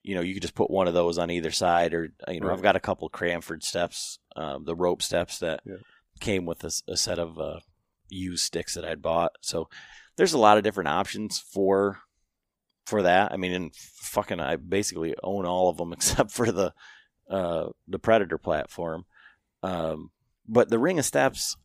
you know you could just put one of those on either side or you know right. I've got a couple of Cranford steps um, the rope steps that yeah. came with a, a set of uh used sticks that I'd bought so there's a lot of different options for for that I mean in fucking I basically own all of them except for the uh, the predator platform um, but the ring of steps